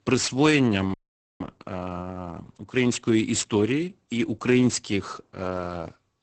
присвоєнням української історії і українських,